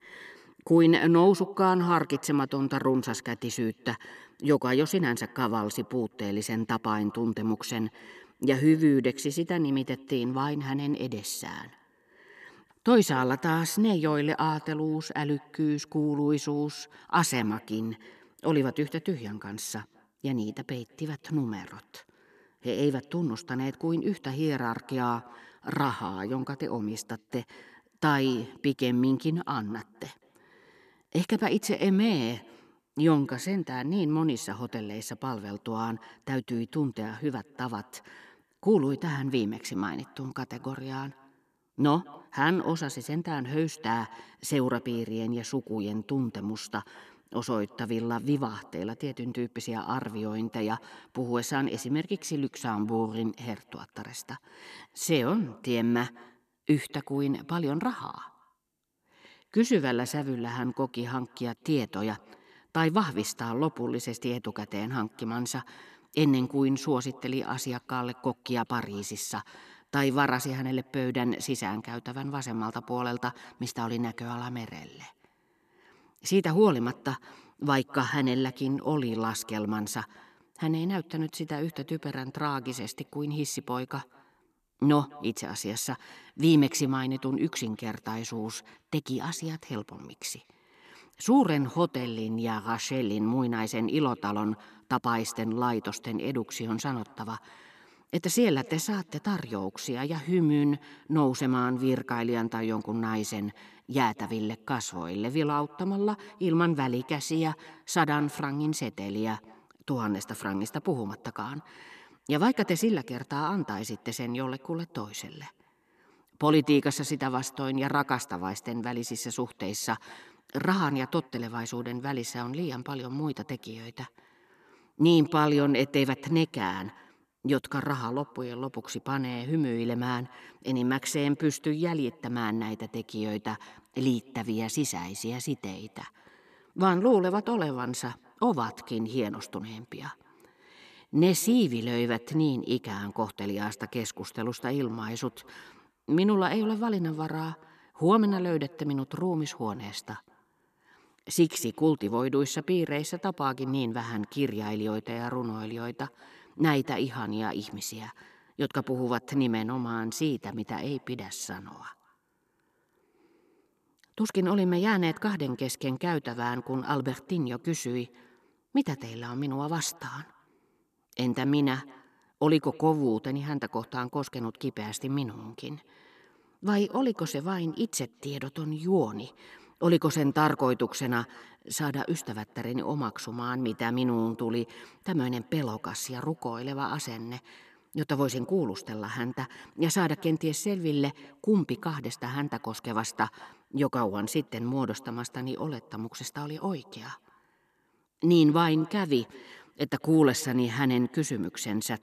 Kuin nousukkaan harkitsematonta runsaskätisyyttä, joka jo sinänsä kavalsi puutteellisen tapaintuntemuksen, ja hyvyydeksi sitä nimitettiin vain hänen edessään. Toisaalla taas ne, joille aateluus, älykkyys, kuuluisuus, asemakin, olivat yhtä tyhjän kanssa, ja niitä peittivät numerot. He eivät tunnustaneet kuin yhtä hierarkiaa rahaa, jonka te omistatte, tai pikemminkin annatte. Ehkäpä itse Emee, jonka sentään niin monissa hotelleissa palveltuaan täytyi tuntea hyvät tavat, kuului tähän viimeksi mainittuun kategoriaan. No, hän osasi sentään höystää seurapiirien ja sukujen tuntemusta osoittavilla vivahteilla tietyn tyyppisiä arviointeja, puhuessaan esimerkiksi Luxemburgin herttuattaresta. Se on, Tiemä, yhtä kuin paljon rahaa. Kysyvällä sävyllä hän koki hankkia tietoja tai vahvistaa lopullisesti etukäteen hankkimansa ennen kuin suositteli asiakkaalle kokkia Pariisissa tai varasi hänelle pöydän sisäänkäytävän vasemmalta puolelta, mistä oli näköala merelle. Siitä huolimatta, vaikka hänelläkin oli laskelmansa, hän ei näyttänyt sitä yhtä typerän traagisesti kuin hissipoika. No, itse asiassa viimeksi mainitun yksinkertaisuus teki asiat helpommiksi. Suuren hotellin ja Rachelin muinaisen ilotalon tapaisten laitosten eduksi on sanottava, että siellä te saatte tarjouksia ja hymyn nousemaan virkailijan tai jonkun naisen jäätäville kasvoille vilauttamalla ilman välikäsiä sadan frangin seteliä, tuhannesta frangista puhumattakaan. Ja vaikka te sillä kertaa antaisitte sen jollekulle toiselle. Politiikassa sitä vastoin ja rakastavaisten välisissä suhteissa, rahan ja tottelevaisuuden välissä on liian paljon muita tekijöitä. Niin paljon, etteivät nekään, jotka raha loppujen lopuksi panee hymyilemään, enimmäkseen pysty jäljittämään näitä tekijöitä liittäviä sisäisiä siteitä, vaan luulevat olevansa, ovatkin hienostuneempia. Ne siivilöivät niin ikään kohteliaasta keskustelusta ilmaisut. Minulla ei ole valinnanvaraa. Huomenna löydätte minut ruumishuoneesta. Siksi kultivoiduissa piireissä tapaakin niin vähän kirjailijoita ja runoilijoita, näitä ihania ihmisiä, jotka puhuvat nimenomaan siitä, mitä ei pidä sanoa. Tuskin olimme jääneet kahden kesken käytävään, kun Albertin jo kysyi, mitä teillä on minua vastaan. Entä minä? Oliko kovuuteni häntä kohtaan koskenut kipeästi minuunkin? Vai oliko se vain itsetiedoton juoni? Oliko sen tarkoituksena saada ystävättäreni omaksumaan, mitä minuun tuli, tämmöinen pelokas ja rukoileva asenne, jotta voisin kuulustella häntä ja saada kenties selville, kumpi kahdesta häntä koskevasta, joka on sitten muodostamastani olettamuksesta oli oikea. Niin vain kävi, että kuullessani hänen kysymyksensä